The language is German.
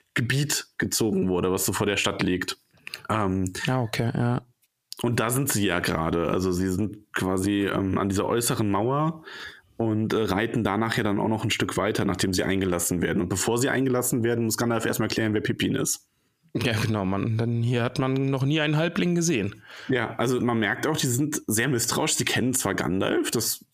Gebiet gezogen wurde, was so vor der Stadt liegt. Ja, ähm, ah, okay, ja. Und da sind sie ja gerade. Also, sie sind quasi ähm, an dieser äußeren Mauer und äh, reiten danach ja dann auch noch ein Stück weiter, nachdem sie eingelassen werden. Und bevor sie eingelassen werden, muss Gandalf erstmal klären, wer Pepin ist. Ja, genau. Mann. Denn hier hat man noch nie einen Halbling gesehen. Ja, also, man merkt auch, die sind sehr misstrauisch. Sie kennen zwar Gandalf, das,